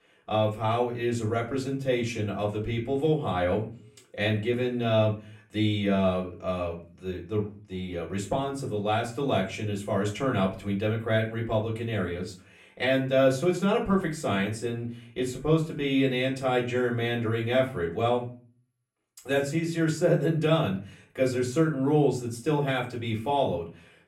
of how it is a representation of the people of Ohio, and given uh, the, uh, uh, the the the response of the last election as far as turnout between Democrat and Republican areas, and uh, so it's not a perfect science, and it's supposed to be an anti-gerrymandering effort. Well. That's easier said than done because there's certain rules that still have to be followed.